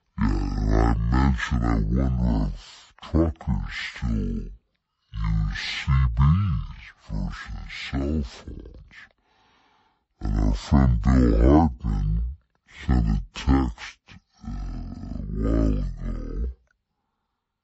yeah and i mentioned i wonder if truckers still use cb's versus cell phones and our friend bill hartman sent a text uh, a while ago